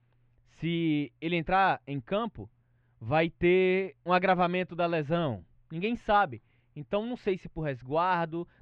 Se ele entrar em campo vai ter um agravamento da lesão, ninguém sabe então não sei se por resguardo